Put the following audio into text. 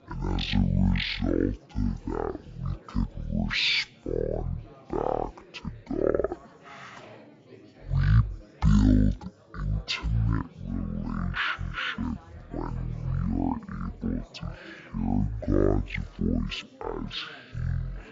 and as a result of that we could respond back to god we build intimate relationship when we are able to hear god's voice as he